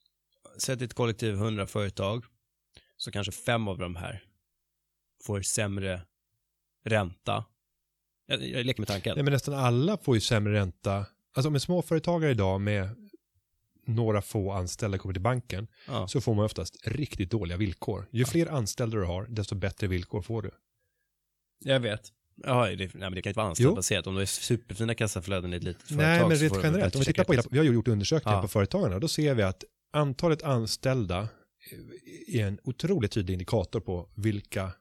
um, sätt ett kollektiv hundra företag, så kanske fem av de här får sämre ränta. Jag leker med tanken. Nej, men nästan alla får ju sämre ränta. Om alltså, en småföretagare idag med några få anställda kommer till banken ja. så får man oftast riktigt dåliga villkor. Ju ja. fler anställda du har, desto bättre villkor får du. Jag vet. Ja, det, nej, men det kan ju inte vara anställda. Om de är superfina kassaflöden i ett litet nej, företag. Vi har ju gjort undersökningar ja. på företagarna. Då ser vi att antalet anställda är en otroligt tydlig indikator på vilka